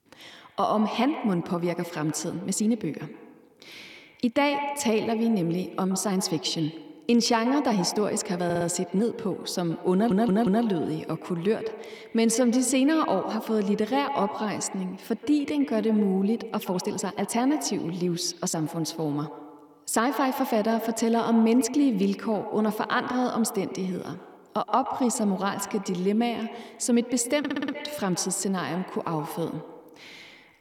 og om han måtte påvirker fremtiden med sine bøger. I dag taler vi nemlig om science fiction, en genre, der historisk har været set ned på som underlødig og kulørt, men som de senere år har fået litterær oprejsning, fordi den gør det muligt at forestille sig alternative livs- og samfundsformer. Sci-fi-forfattere fortæller om menneskelige vilkår under forandrede omstændigheder og opriser moralske dilemmaer, som et bestemt fremtidsscenarium kunne afføde.